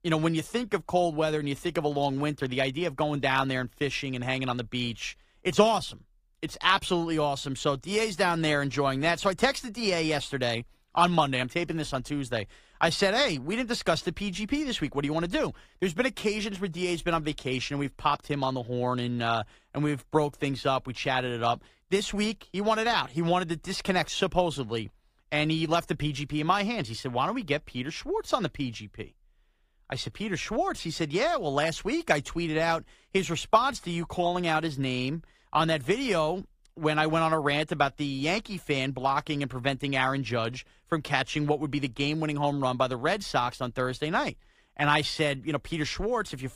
You know, when you think of cold weather and you think of a long winter, the idea of going down there and fishing and hanging on the beach, it's awesome. It's absolutely awesome. So, DA's down there enjoying that. So, I texted DA yesterday on Monday. I'm taping this on Tuesday. I said, Hey, we didn't discuss the PGP this week. What do you want to do? There's been occasions where DA's been on vacation and we've popped him on the horn and, uh, and we've broke things up. We chatted it up. This week, he wanted out. He wanted to disconnect, supposedly, and he left the PGP in my hands. He said, Why don't we get Peter Schwartz on the PGP? I said, Peter Schwartz. He said, yeah. Well, last week I tweeted out his response to you calling out his name on that video when I went on a rant about the Yankee fan blocking and preventing Aaron Judge from catching what would be the game winning home run by the Red Sox on Thursday night. And I said, you know, Peter Schwartz, if you